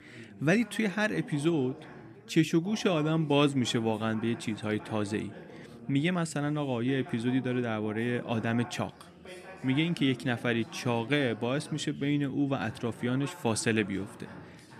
ولی توی هر اپیزود چش و گوش آدم باز میشه واقعا به یه چیزهای تازه ای. میگه مثلا آقا یه اپیزودی داره درباره آدم چاق میگه این که یک نفری چاقه باعث میشه بین او و اطرافیانش فاصله بیفته